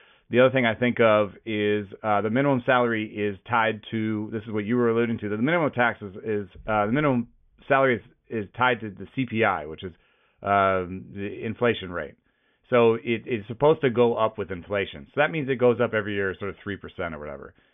the other thing I think of is uh, the minimum salary is tied to this is what you were alluding to that the minimum taxes is, is uh, the minimum salary is, is tied to the CPI which is uh, the inflation rate so it is supposed to go up with inflation so that means it goes up every year sort of 3% or whatever